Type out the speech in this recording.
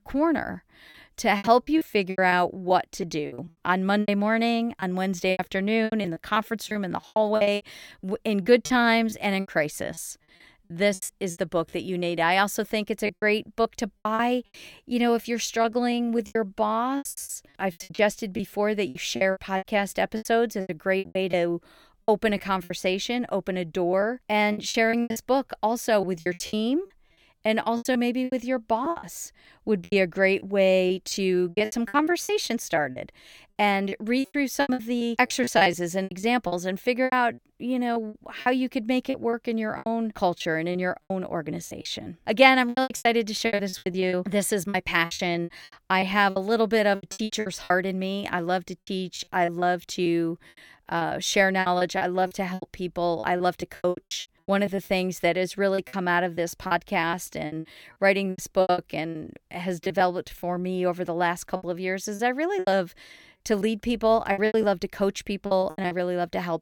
corner. To help you figure out what to do on Monday morning, on Wednesday afternoon, in the conference room, in the hallway, in good times and in crisis. This is the book that you need. I also think it's a great book to buy. You know, if you're struggling with your boss, I've suggested before that you share podcast episodes as a great way to open a conversation, open a door, and sharing this book also with your team. And also, maybe with your boss, would be a great way to get some conversation started and read through some of the exercises and examples and figure out, you know, how you could make it work in your own culture and in your own organization. Again, I'm really excited to share this with you. This is my passion. I have a little bit of a teacher's heart in me. I love to teach, I love to uh, share knowledge, I love to help people, I love to coach. One of the things that has really come out of this podcast and writing this book and has developed for me over the last couple of years is I really love to lead people. I really love to coach people and I really love to